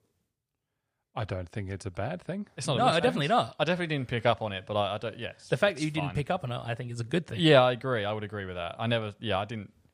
I don't think it's a bad thing. It's not. No, a I definitely not. I definitely didn't pick up on it, but I, I don't. Yes, yeah. the fact it's that you fun. didn't pick up on it, I think, is a good thing. Yeah, I agree. I would agree with that. I never. Yeah, I didn't.